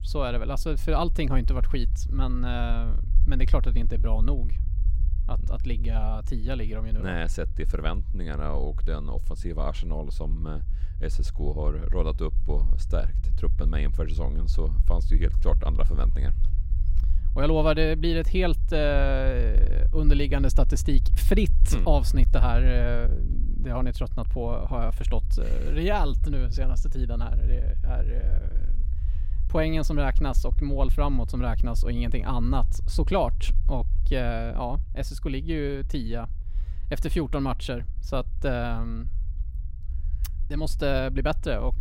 Så är det väl. Alltså, för allting har inte varit skit. Men, men det är klart att det inte är bra nog. Att, att ligga tia ligger de ju nu. Nej, sett i förväntningarna och den offensiva arsenal som SSK har rullat upp och stärkt truppen med inför säsongen så fanns det ju helt klart andra förväntningar. Och jag lovar, det blir ett helt eh, underliggande statistikfritt mm. avsnitt det här. Det har ni tröttnat på har jag förstått rejält nu senaste tiden här. Det är, eh, Poängen som räknas och mål framåt som räknas och ingenting annat såklart. Och eh, ja, SSK ligger ju 10 efter 14 matcher. Så att eh, det måste bli bättre.